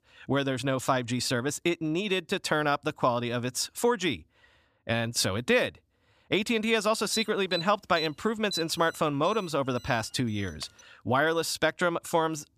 where there's no 5g service it needed to turn up the quality of its 4g and so it did at&t has also secretly been helped by improvements in smartphone modems over the past two years. wireless spectrum forms